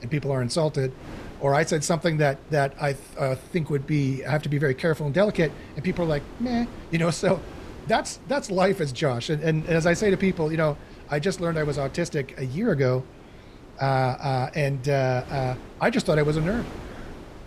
and people are insulted, or I said something that that I th- uh, think would be. I have to be very careful and delicate, and people are like, meh. You know, so. That's that's life as Josh. And, and as I say to people, you know, I just learned I was autistic a year ago, uh, uh, and uh, uh, I just thought I was a nerd.